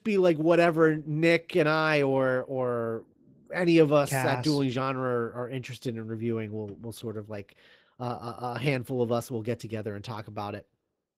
be like whatever Nick and I or or any of us Cast. at Dueling Genre are, are interested in reviewing. We'll, we'll sort of like uh, a, a handful of us will get together and talk about it.